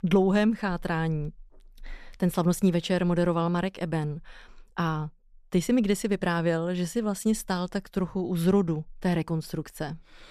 dlouhém chátrání. Ten slavnostní večer moderoval Marek Eben a ty jsi mi kdysi vyprávěl, že si vlastně stál tak trochu u zrodu té rekonstrukce.